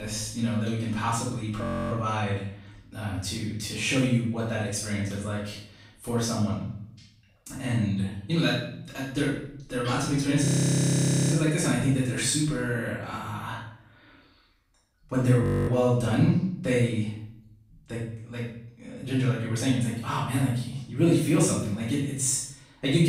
you know that we can possibly provide uh, to to show you what that experience is like for someone and you know that, that there there are lots of experiences like this and i think that they're super uh when they're well done they, they like like ginger like you were saying it's like oh man like you really feel something like it it's like you